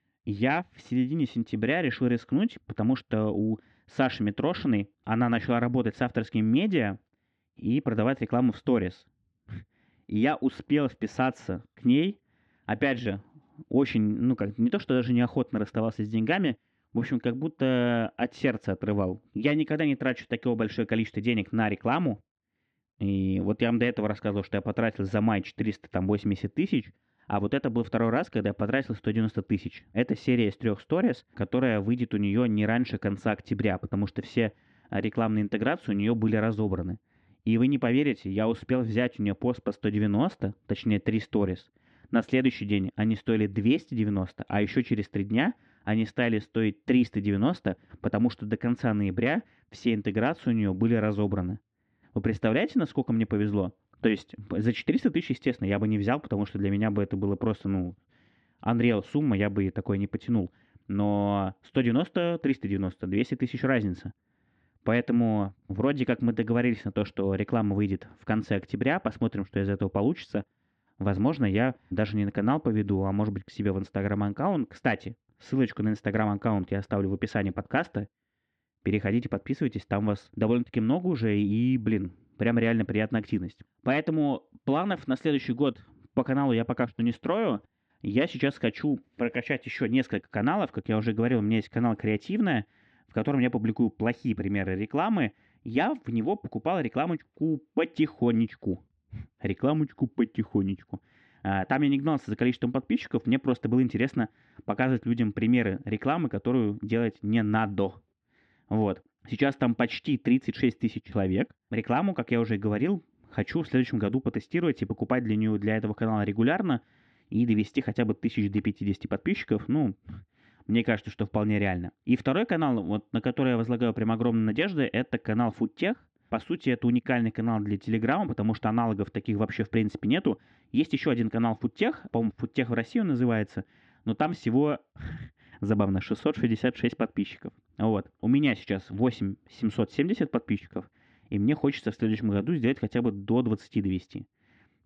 Я в середине сентября решил рискнуть, потому что у Саши Митрошиной она начала работать с авторским медиа и продавать рекламу в сторис. И я успел вписаться к ней. Опять же, очень, ну как, не то, что даже неохотно расставался с деньгами, в общем, как будто от сердца отрывал. Я никогда не трачу такого большое количество денег на рекламу. И вот я вам до этого рассказывал, что я потратил за май 480 тысяч, а вот это был второй раз, когда я потратил 190 тысяч. Это серия из трех сторис, которая выйдет у нее не раньше конца октября, потому что все рекламные интеграции у нее были разобраны. И вы не поверите, я успел взять у нее пост по 190, точнее 3 сторис. На следующий день они стоили 290, а еще через 3 дня они стали стоить 390, потому что до конца ноября все интеграции у нее были разобраны. Вы представляете, насколько мне повезло? То есть за 400 тысяч, естественно, я бы не взял, потому что для меня бы это было просто, ну, Unreal сумма, я бы такое не потянул. Но 190, 390, 200 тысяч разница. Поэтому вроде как мы договорились на то, что реклама выйдет в конце октября. Посмотрим, что из этого получится. Возможно, я даже не на канал поведу, а может быть к себе в Инстаграм аккаунт. Кстати, ссылочку на Инстаграм аккаунт я оставлю в описании подкаста. Переходите, подписывайтесь. Там вас довольно-таки много уже. И, блин, прям реально приятная активность. Поэтому планов на следующий год по каналу я пока что не строю. Я сейчас хочу прокачать еще несколько каналов. Как я уже говорил, у меня есть канал «Креативная» в котором я публикую плохие примеры рекламы, я в него покупал рекламочку потихонечку. Рекламочку потихонечку. Там я не гнался за количеством подписчиков, мне просто было интересно показывать людям примеры рекламы, которую делать не надо. Вот. Сейчас там почти 36 тысяч человек. Рекламу, как я уже и говорил, хочу в следующем году потестировать и покупать для нее для этого канала регулярно и довести хотя бы тысяч до 50 подписчиков, ну, мне кажется, что вполне реально. И второй канал, вот, на который я возлагаю прям огромные надежды, это канал Foodtech. По сути, это уникальный канал для Телеграма, потому что аналогов таких вообще в принципе нету. Есть еще один канал Foodtech, по-моему, Футех в Россию называется, но там всего, забавно, 666 подписчиков. Вот, у меня сейчас семьдесят подписчиков, и мне хочется в следующем году сделать хотя бы до 20 довести.